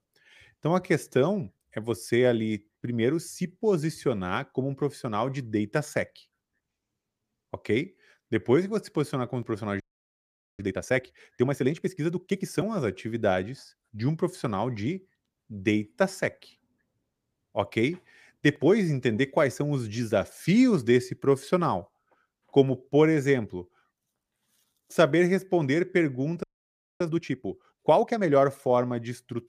Então a questão é você ali primeiro se posicionar como um profissional de data sec. Ok? Depois que você se posicionar como um profissional de data sec, tem uma excelente pesquisa do que, que são as atividades de um profissional de DataSec. Ok, depois entender quais são os desafios desse profissional. Como, por exemplo, saber responder perguntas do tipo qual que é a melhor forma de